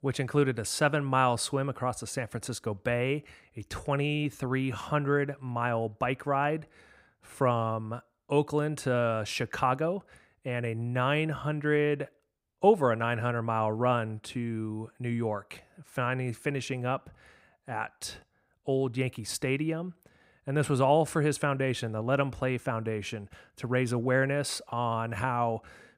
which included a seven mile swim across the San Francisco Bay, a 2,300 mile bike ride from oakland to chicago and a 900 over a 900 mile run to new york finally finishing up at old yankee stadium and this was all for his foundation the let them play foundation to raise awareness on how